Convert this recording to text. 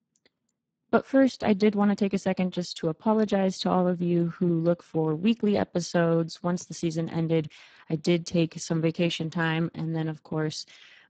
But first, I did want to take a second just to apologize to all of you who look for weekly episodes. Once the season ended, I did take some vacation time. And then, of course,